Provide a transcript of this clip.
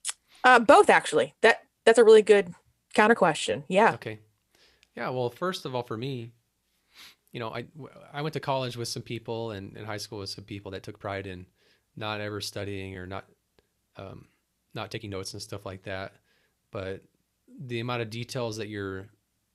Uh, both, actually. That that's a really good counter question. Yeah. Okay. Yeah. Well, first of all, for me. You know, I, w- I went to college with some people and, and high school with some people that took pride in not ever studying or not um, not taking notes and stuff like that. But the amount of details that you're